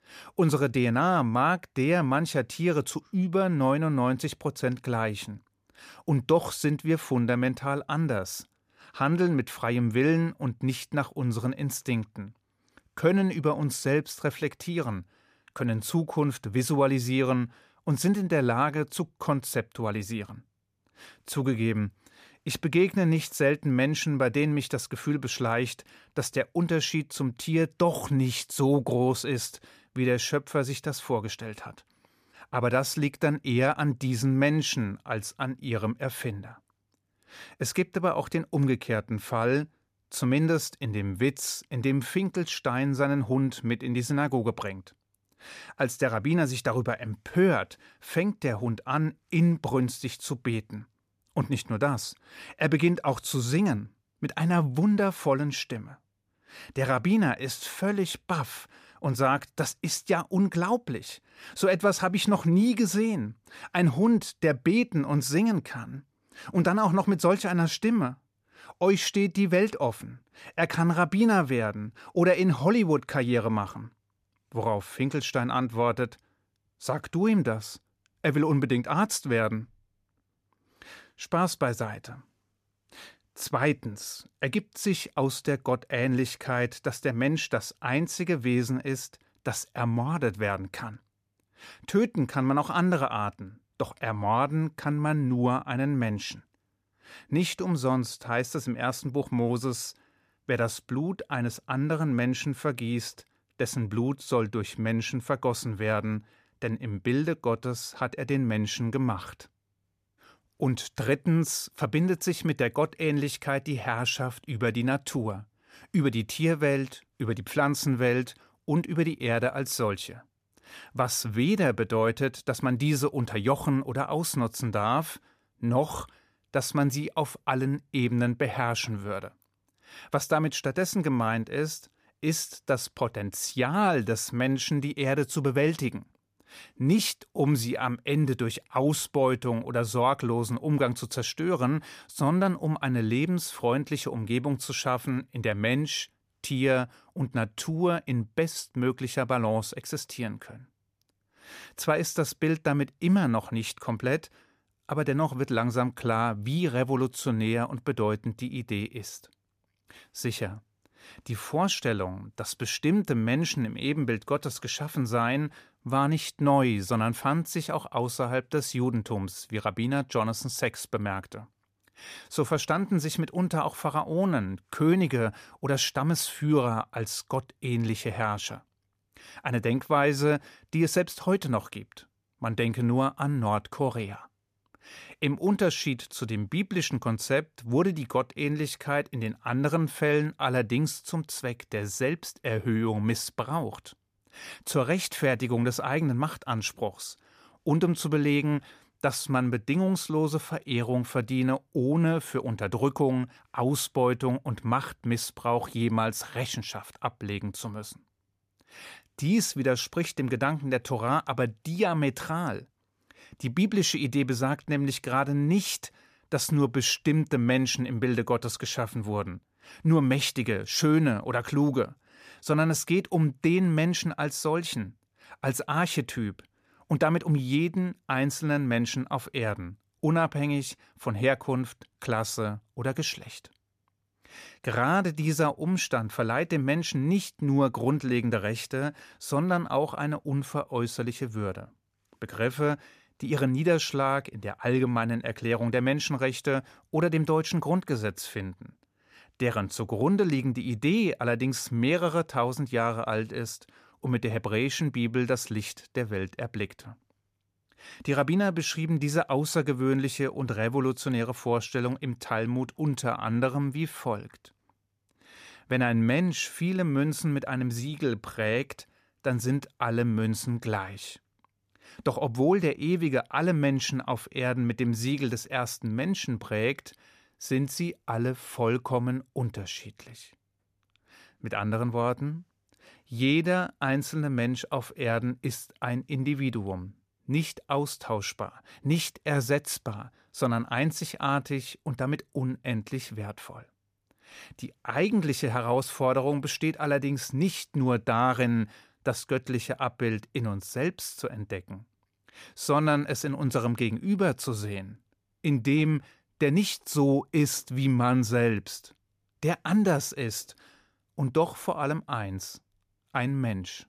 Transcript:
unsere dna mag der mancher tiere zu über prozent gleichen und doch sind wir fundamental anders handeln mit freiem willen und nicht nach unseren instinkten können über uns selbst reflektieren können zukunft visualisieren und sind in der lage zu konzeptualisieren zugegeben ich begegne nicht selten Menschen, bei denen mich das Gefühl beschleicht, dass der Unterschied zum Tier doch nicht so groß ist, wie der Schöpfer sich das vorgestellt hat. Aber das liegt dann eher an diesen Menschen als an ihrem Erfinder. Es gibt aber auch den umgekehrten Fall, zumindest in dem Witz, in dem Finkelstein seinen Hund mit in die Synagoge bringt. Als der Rabbiner sich darüber empört, fängt der Hund an, inbrünstig zu beten. Und nicht nur das. Er beginnt auch zu singen. Mit einer wundervollen Stimme. Der Rabbiner ist völlig baff und sagt, das ist ja unglaublich. So etwas habe ich noch nie gesehen. Ein Hund, der beten und singen kann. Und dann auch noch mit solch einer Stimme. Euch steht die Welt offen. Er kann Rabbiner werden oder in Hollywood Karriere machen. Worauf Finkelstein antwortet, sag du ihm das. Er will unbedingt Arzt werden. Spaß beiseite. Zweitens ergibt sich aus der Gottähnlichkeit, dass der Mensch das einzige Wesen ist, das ermordet werden kann. Töten kann man auch andere Arten, doch ermorden kann man nur einen Menschen. Nicht umsonst heißt es im ersten Buch Moses, wer das Blut eines anderen Menschen vergießt, dessen Blut soll durch Menschen vergossen werden, denn im Bilde Gottes hat er den Menschen gemacht. Und drittens verbindet sich mit der Gottähnlichkeit die Herrschaft über die Natur, über die Tierwelt, über die Pflanzenwelt und über die Erde als solche. Was weder bedeutet, dass man diese unterjochen oder ausnutzen darf, noch, dass man sie auf allen Ebenen beherrschen würde. Was damit stattdessen gemeint ist, ist das Potenzial des Menschen, die Erde zu bewältigen nicht um sie am Ende durch Ausbeutung oder sorglosen Umgang zu zerstören, sondern um eine lebensfreundliche Umgebung zu schaffen, in der Mensch, Tier und Natur in bestmöglicher Balance existieren können. Zwar ist das Bild damit immer noch nicht komplett, aber dennoch wird langsam klar, wie revolutionär und bedeutend die Idee ist. Sicher, die Vorstellung, dass bestimmte Menschen im Ebenbild Gottes geschaffen seien, war nicht neu, sondern fand sich auch außerhalb des Judentums, wie Rabbiner Jonathan Sachs bemerkte. So verstanden sich mitunter auch Pharaonen, Könige oder Stammesführer als gottähnliche Herrscher. Eine Denkweise, die es selbst heute noch gibt. Man denke nur an Nordkorea. Im Unterschied zu dem biblischen Konzept wurde die Gottähnlichkeit in den anderen Fällen allerdings zum Zweck der Selbsterhöhung missbraucht zur Rechtfertigung des eigenen Machtanspruchs und um zu belegen, dass man bedingungslose Verehrung verdiene, ohne für Unterdrückung, Ausbeutung und Machtmissbrauch jemals Rechenschaft ablegen zu müssen. Dies widerspricht dem Gedanken der Torah aber diametral die biblische Idee besagt nämlich gerade nicht, dass nur bestimmte Menschen im Bilde Gottes geschaffen wurden, nur mächtige, schöne oder kluge, sondern es geht um den Menschen als solchen, als Archetyp und damit um jeden einzelnen Menschen auf Erden, unabhängig von Herkunft, Klasse oder Geschlecht. Gerade dieser Umstand verleiht dem Menschen nicht nur grundlegende Rechte, sondern auch eine unveräußerliche Würde. Begriffe, die ihren Niederschlag in der allgemeinen Erklärung der Menschenrechte oder dem deutschen Grundgesetz finden, deren zugrunde liegende Idee allerdings mehrere tausend Jahre alt ist und mit der hebräischen Bibel das Licht der Welt erblickte. Die Rabbiner beschrieben diese außergewöhnliche und revolutionäre Vorstellung im Talmud unter anderem wie folgt Wenn ein Mensch viele Münzen mit einem Siegel prägt, dann sind alle Münzen gleich. Doch obwohl der Ewige alle Menschen auf Erden mit dem Siegel des ersten Menschen prägt, sind sie alle vollkommen unterschiedlich. Mit anderen Worten, jeder einzelne Mensch auf Erden ist ein Individuum, nicht austauschbar, nicht ersetzbar, sondern einzigartig und damit unendlich wertvoll. Die eigentliche Herausforderung besteht allerdings nicht nur darin, das göttliche Abbild in uns selbst zu entdecken, sondern es in unserem Gegenüber zu sehen, in dem, der nicht so ist wie man selbst, der anders ist und doch vor allem eins, ein Mensch.